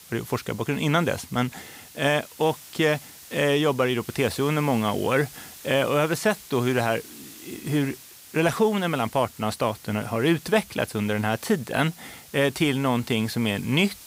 jag forskarbakgrund innan dess. Men, eh, och eh, jobbar i då på TCO under många år. Eh, och jag har väl sett då hur det här, hur, relationen mellan parterna och staterna har utvecklats under den här tiden till någonting som är